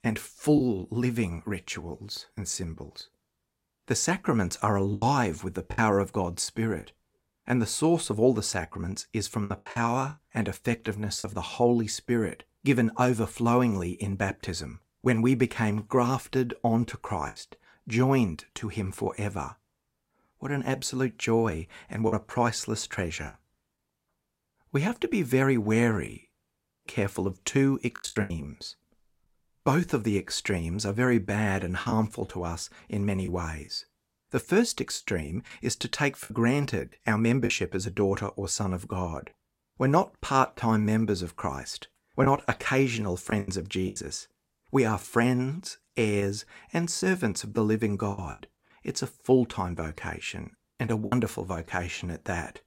and full living rituals and symbols. The sacraments are alive with the power of God's Spirit, and the source of all the sacraments is from the power and effectiveness of the Holy Spirit given overflowingly in baptism, when we became grafted onto Christ, joined to Him forever. What an absolute joy and what a priceless treasure. We have to be very wary, careful of two extremes. Both of the extremes are very bad and harmful to us in many ways. The first extreme is to take for granted our membership as a daughter or son of God. We're not part-time members of Christ. We're not occasional friends of Jesus. We are friends, heirs, and servants of the living God. It's a full-time vocation, and a wonderful vocation at that.